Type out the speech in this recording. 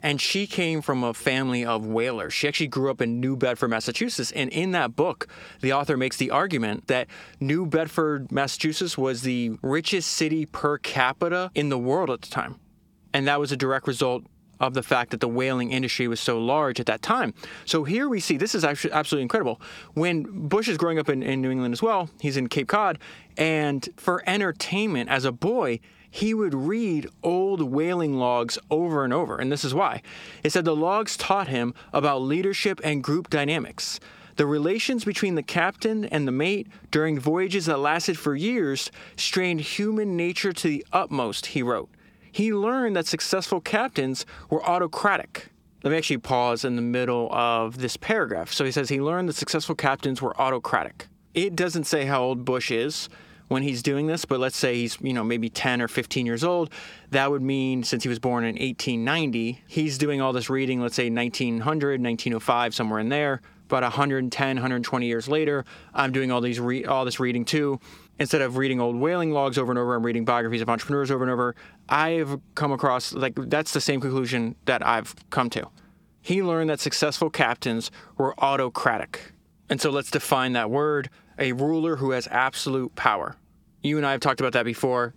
and she came from a family of whalers. She actually grew up in New Bedford, Massachusetts, and in that book, the author makes the argument that New Bedford, Massachusetts, was the richest city per capita in the world at the time, and that was a direct result of the fact that the whaling industry was so large at that time. So here we see this is actually absolutely incredible. When Bush is growing up in, in New England as well, he's in Cape Cod. And for entertainment as a boy, he would read old whaling logs over and over. And this is why. It said the logs taught him about leadership and group dynamics. The relations between the captain and the mate during voyages that lasted for years strained human nature to the utmost, he wrote. He learned that successful captains were autocratic. Let me actually pause in the middle of this paragraph. So he says he learned that successful captains were autocratic. It doesn't say how old Bush is when he's doing this but let's say he's you know maybe 10 or 15 years old that would mean since he was born in 1890 he's doing all this reading let's say 1900 1905 somewhere in there but 110 120 years later I'm doing all these re- all this reading too instead of reading old whaling logs over and over I'm reading biographies of entrepreneurs over and over I have come across like that's the same conclusion that I've come to he learned that successful captains were autocratic and so let's define that word a ruler who has absolute power you and I have talked about that before.